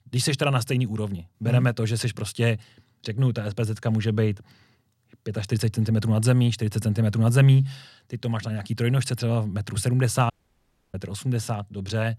Když jsi teda na stejné úrovni, bereme to, že jsi prostě řeknu, ta SPZ může být 45 cm nad zemí, 40 cm nad zemí. Ty to máš na nějaký trojnožce, třeba metru 70, metr 80, dobře,